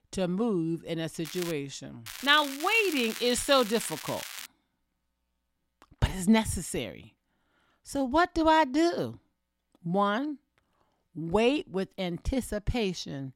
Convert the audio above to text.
to move in a situation. Now, waiting is so difficult, but it's necessary. So, what do I do? One, wait with anticipation.